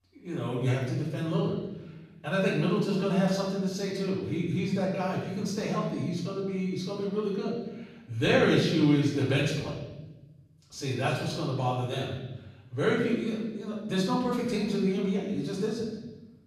you know you have to defend lillard and i think middleton's going to have something to say too he he's that guy if he can stay healthy he's going to be he's going to be really good their issue is their bench play see that's what's going to bother them very few you know, you know there's no perfect teams in the nba it just isn't